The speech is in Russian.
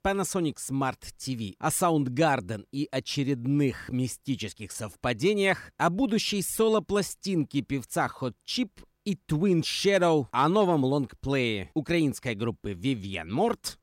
Panasonic Smart TV о Soundgarden и очередных мистических совпадениях, о будущей соло-пластинке певца Hot Чип» и Twin Shadow, о новом лонгплее украинской группы Vivian Mort